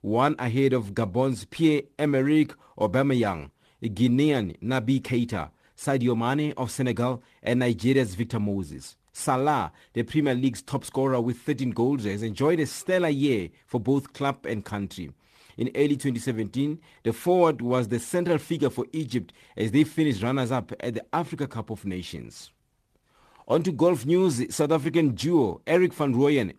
won ahead of Gabon's Pierre-Emeric Obamayang, Guinean Nabi Keita, Saidi Omani of Senegal, and Nigeria's Victor Moses. Salah, the Premier League's top scorer with 13 goals, has enjoyed a stellar year for both club and country. in early twenty seventeen the forward was the central figure for egypt as they finished runners up at the africa cup of nations onto golf news south african jewo eric van royen